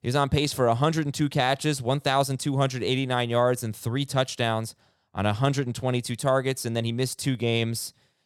He was on pace for 102 catches, 1,289 yards and three touchdowns on hundred and twenty-two targets, and then he missed two games,